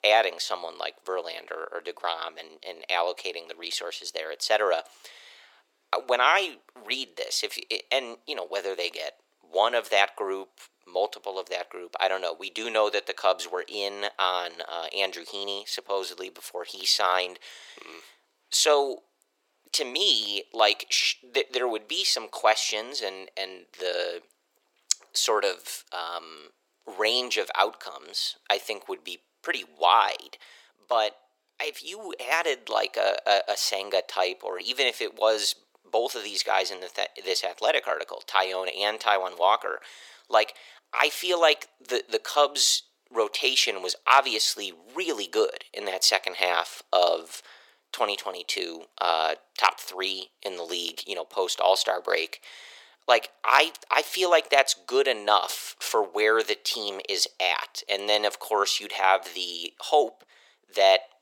adding someone like Verlander or Degrom and, and allocating the resources there, etc. When I read this, if and you know whether they get one of that group, multiple of that group, I don't know. We do know that the Cubs were in on uh, Andrew Heaney supposedly before he signed, mm-hmm. so. To me, like, sh- th- there would be some questions, and, and the sort of um, range of outcomes, I think, would be pretty wide. But if you added, like, a, a, a Sangha type, or even if it was both of these guys in the th- this athletic article, Tyone and Taiwan Walker, like, I feel like the, the Cubs' rotation was obviously really good in that second half of. 2022 uh top 3 in the league, you know, post all-star break. Like I I feel like that's good enough for where the team is at. And then of course you'd have the hope that